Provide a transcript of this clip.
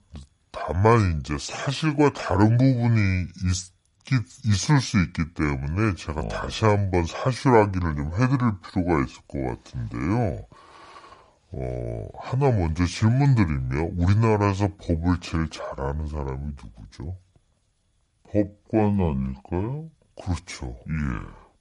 다만 이제 사실과 다른 부분이 있기, 있을 수 있기 때문에 제가 다시 한번 사실 확인을 좀 해드릴 필요가 있을 것 같은데요. 어, 하나 먼저 질문 드리면 우리나라에서 법을 제일 잘하는 사람이 누구죠? 법관 아닐까요? 그렇죠. 예.